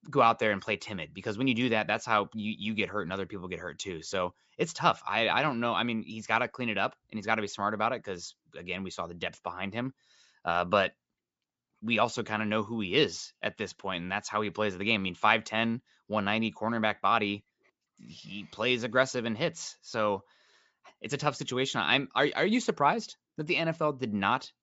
go out there and play timid because when you do that that's how you, you get hurt and other people get hurt too so it's tough i, I don't know i mean he's got to clean it up and he's got to be smart about it because again we saw the depth behind him uh, but we also kind of know who he is at this point and that's how he plays the game i mean 510 190 cornerback body he plays aggressive and hits so it's a tough situation i am are, are you surprised that the nfl did not